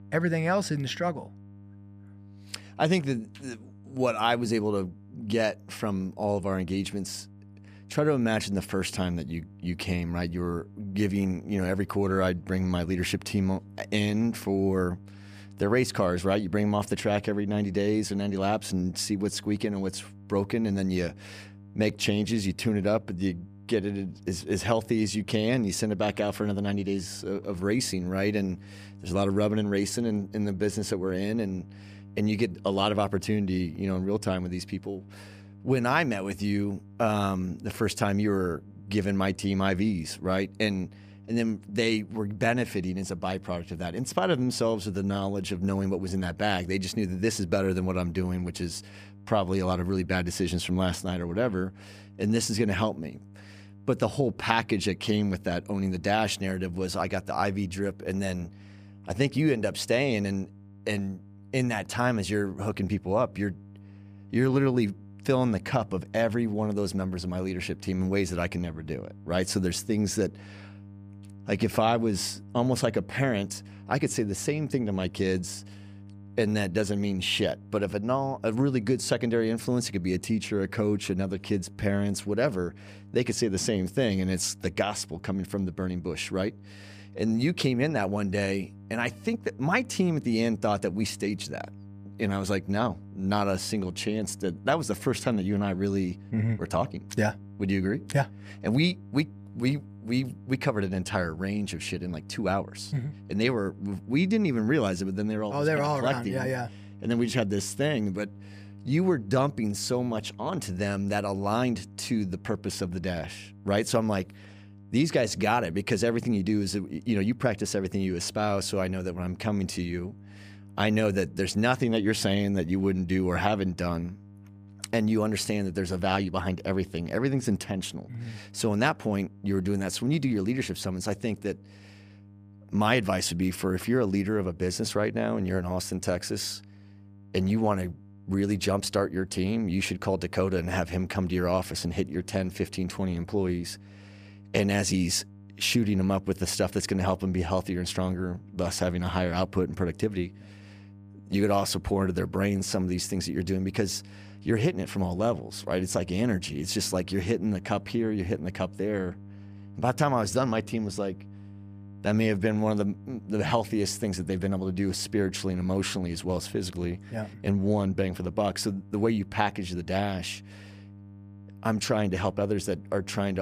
everything else is a struggle. I think that what I was able to get from all of our engagements. Try to imagine the first time that you you came right. You were giving you know every quarter I'd bring my leadership team in for their race cars right. You bring them off the track every ninety days and ninety laps and see what's squeaking and what's broken and then you make changes, you tune it up, you get it as, as healthy as you can, you send it back out for another 90 days of racing, right? And there's a lot of rubbing and racing in, in the business that we're in. And, and you get a lot of opportunity, you know, in real time with these people. When I met with you, um, the first time you were given my team IVs, right? And, and then they were benefiting as a byproduct of that. In spite of themselves or the knowledge of knowing what was in that bag, they just knew that this is better than what I'm doing, which is probably a lot of really bad decisions from last night or whatever. And this is gonna help me. But the whole package that came with that owning the dash narrative was I got the IV drip and then I think you end up staying and and in that time as you're hooking people up, you're you're literally filling the cup of every one of those members of my leadership team in ways that I can never do it. Right. So there's things that like if i was almost like a parent i could say the same thing to my kids and that doesn't mean shit but if a a really good secondary influence it could be a teacher a coach another kids parents whatever they could say the same thing and it's the gospel coming from the burning bush right and you came in that one day and i think that my team at the end thought that we staged that and i was like no not a single chance that that was the first time that you and i really mm-hmm. were talking yeah would you agree yeah and we we we, we, we covered an entire range of shit in like two hours, mm-hmm. and they were we didn't even realize it, but then they were all oh, they were all around. Yeah, yeah and then we just had this thing, but you were dumping so much onto them that aligned to the purpose of the dash, right? So I'm like, these guys got it because everything you do is you know you practice everything you espouse, so I know that when I'm coming to you, I know that there's nothing that you're saying that you wouldn't do or haven't done. And you understand that there's a value behind everything. Everything's intentional. Mm-hmm. So in that point, you're doing that. So when you do your leadership summons, I think that my advice would be for if you're a leader of a business right now and you're in Austin, Texas, and you want to really jumpstart your team, you should call Dakota and have him come to your office and hit your 10, 15, 20 employees. And as he's shooting them up with the stuff that's going to help them be healthier and stronger, thus having a higher output and productivity, yeah. you could also pour into their brains some of these things that you're doing because... You're hitting it from all levels, right? It's like energy. It's just like you're hitting the cup here, you're hitting the cup there. And by the time I was done, my team was like, "That may have been one of the, the healthiest things that they've been able to do, spiritually and emotionally, as well as physically." Yeah. And one bang for the buck. So the way you package the dash, I'm trying to help others that are trying